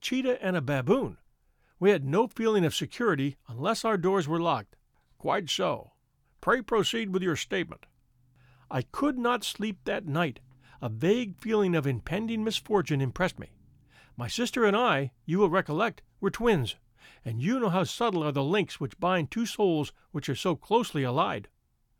cheetah and a baboon. We had no feeling of security unless our doors were locked. Quite so. Pray proceed with your statement. I could not sleep that night. A vague feeling of impending misfortune impressed me. My sister and I, you will recollect, were twins, and you know how subtle are the links which bind two souls which are so closely allied.